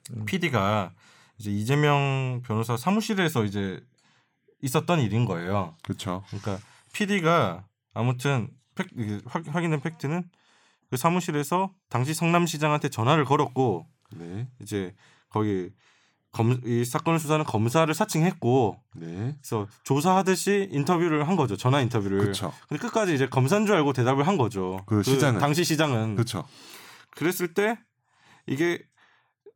PD가 이제 이재명 변호사 사무실에서 이제 있었던 일인 거예요. 그렇죠. 그러니까 PD가 아무튼 팩, 확, 확인된 팩트는 그 사무실에서 당시 성남시장한테 전화를 걸었고, 네. 이제 거기 검, 이 사건을 수사는 검사를 사칭했고, 네. 그래서 조사하듯이 인터뷰를 한 거죠. 전화 인터뷰를. 그렇죠. 근데 끝까지 이제 검사인 줄 알고 대답을 한 거죠. 그, 그, 시장은. 그 당시 시장은. 그렇죠. 그랬을 때 이게